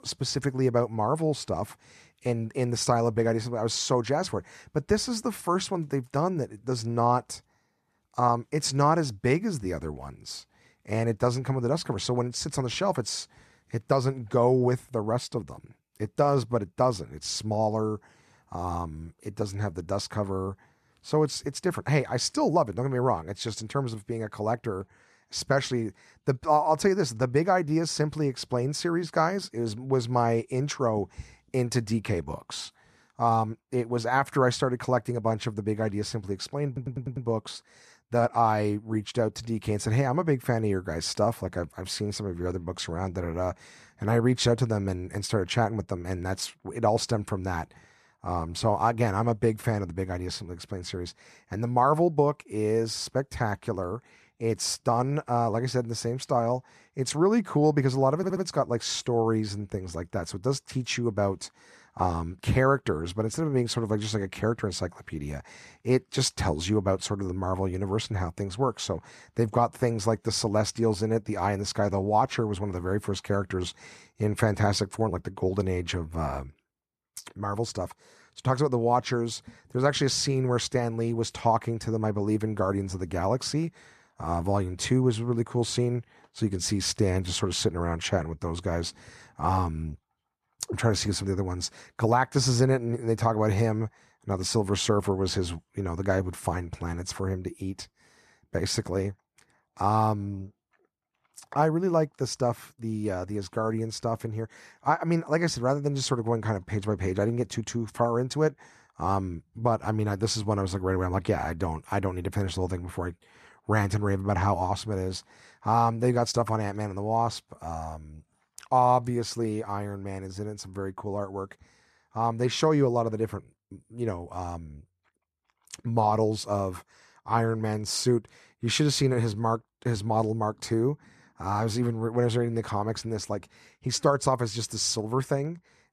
specifically about marvel stuff in, in the style of big ideas i was so jazzed for it but this is the first one that they've done that it does not um, it's not as big as the other ones and it doesn't come with the dust cover so when it sits on the shelf it's it doesn't go with the rest of them it does but it doesn't it's smaller um it doesn't have the dust cover so it's it's different hey i still love it don't get me wrong it's just in terms of being a collector especially the I'll tell you this the Big Ideas Simply Explained series guys is was my intro into DK books um it was after I started collecting a bunch of the Big Ideas Simply Explained books that I reached out to DK and said hey I'm a big fan of your guys stuff like I've I've seen some of your other books around da, da, da. and I reached out to them and, and started chatting with them and that's it all stemmed from that um so again I'm a big fan of the Big Ideas Simply Explained series and the Marvel book is spectacular it's done, uh, like I said, in the same style. It's really cool because a lot of it's got like stories and things like that. So it does teach you about um, characters, but instead of it being sort of like just like a character encyclopedia, it just tells you about sort of the Marvel universe and how things work. So they've got things like the celestials in it. The eye in the sky, the watcher was one of the very first characters in fantastic Four, in, like the golden age of uh, Marvel stuff. So it talks about the watchers. There's actually a scene where Stan Lee was talking to them. I believe in guardians of the galaxy uh, Volume two was a really cool scene, so you can see Stan just sort of sitting around chatting with those guys. Um, I'm trying to see some of the other ones. Galactus is in it, and, and they talk about him. Now, the Silver Surfer was his—you know—the guy who would find planets for him to eat, basically. Um, I really like the stuff, the uh, the Asgardian stuff in here. I, I mean, like I said, rather than just sort of going kind of page by page, I didn't get too too far into it. Um, But I mean, I, this is when I was like right away, I'm like, yeah, I don't, I don't need to finish the whole thing before I rant and rave about how awesome it is. Um, they've got stuff on Ant-Man and the Wasp. Um, obviously Iron Man is in it. Some very cool artwork. Um, they show you a lot of the different, you know, um, models of Iron Man's suit. You should have seen it. His mark, his model Mark two. Uh, I was even when I was reading the comics and this, like he starts off as just a silver thing